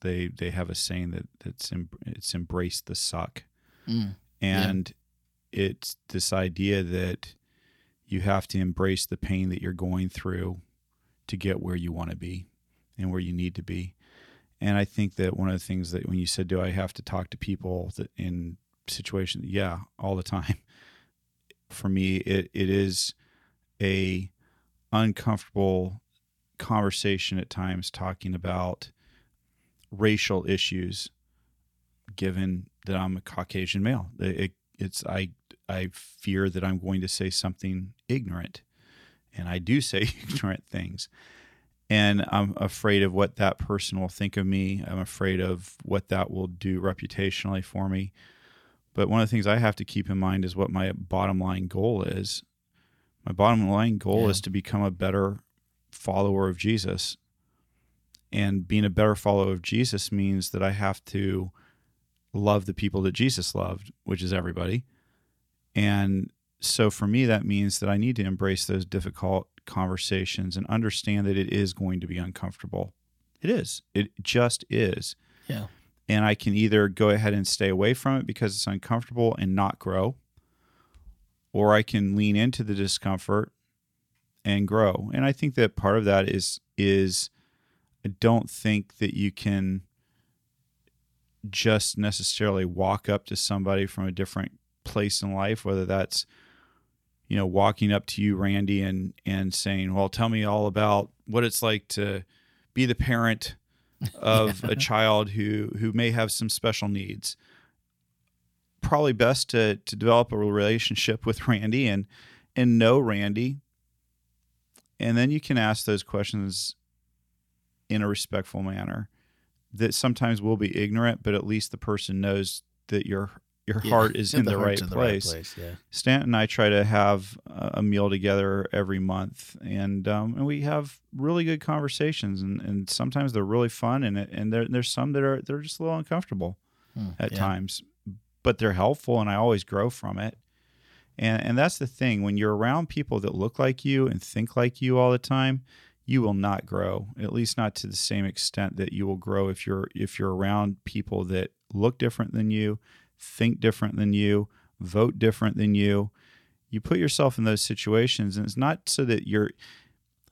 they they have a saying that that's it's embrace the suck, mm. and yeah. it's this idea that you have to embrace the pain that you're going through to get where you want to be and where you need to be and i think that one of the things that when you said do i have to talk to people that in situations yeah all the time for me it, it is a uncomfortable conversation at times talking about racial issues given that i'm a caucasian male it, it's I, I fear that i'm going to say something ignorant and i do say ignorant things and I'm afraid of what that person will think of me. I'm afraid of what that will do reputationally for me. But one of the things I have to keep in mind is what my bottom line goal is. My bottom line goal yeah. is to become a better follower of Jesus. And being a better follower of Jesus means that I have to love the people that Jesus loved, which is everybody. And so for me, that means that I need to embrace those difficult conversations and understand that it is going to be uncomfortable. It is. It just is. Yeah. And I can either go ahead and stay away from it because it's uncomfortable and not grow or I can lean into the discomfort and grow. And I think that part of that is is I don't think that you can just necessarily walk up to somebody from a different place in life whether that's you know, walking up to you, Randy, and and saying, Well, tell me all about what it's like to be the parent of a child who who may have some special needs. Probably best to to develop a relationship with Randy and and know Randy. And then you can ask those questions in a respectful manner that sometimes will be ignorant, but at least the person knows that you're your heart yeah. is in, in, the, the, right in the right place. Yeah. Stan and I try to have a meal together every month, and, um, and we have really good conversations. And, and sometimes they're really fun, and and there, there's some that are they're just a little uncomfortable hmm. at yeah. times, but they're helpful, and I always grow from it. And and that's the thing: when you're around people that look like you and think like you all the time, you will not grow—at least not to the same extent that you will grow if you're if you're around people that look different than you think different than you vote different than you you put yourself in those situations and it's not so that you're